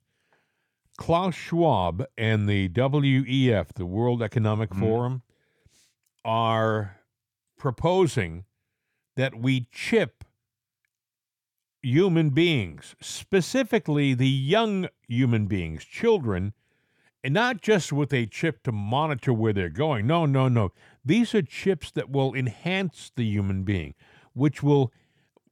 Klaus Schwab and the WEF, the World Economic mm-hmm. Forum are proposing that we chip human beings, specifically the young human beings, children, And not just with a chip to monitor where they're going. No, no, no. These are chips that will enhance the human being, which will,